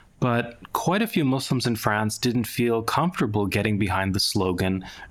But quite a few Muslims in France didn't feel comfortable getting behind the slogan